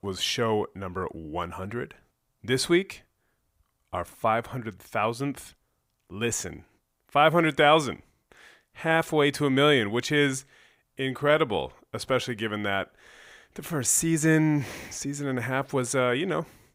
was show number 100. This week, our 500,000th listen. 500,000, halfway to a million, which is incredible, especially given that the first season, season and a half was, uh, you know,